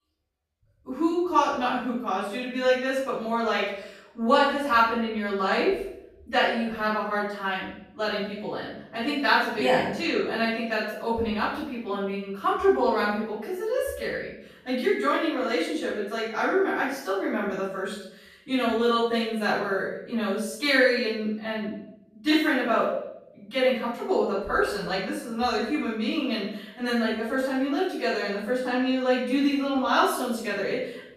who caught not who caused you to be like this but more like what has happened in your life that you have a hard time letting people in i think that's a big yeah. thing too and i think that's opening up to people and being comfortable around people cuz it is scary like you're joining a relationship it's like i remember i still remember the first you know little things that were you know scary and and different about getting comfortable with a person like this is another human being and and then like the first time you live together and the first time you like do these little milestones together it,